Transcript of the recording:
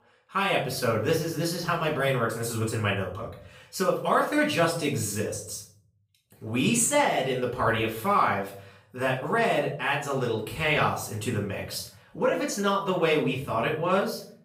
hi episode this is this is how my brain works and this is what's in my notebook so if arthur just exists we said in the party of 5 that red adds a little chaos into the mix. What if it's not the way we thought it was?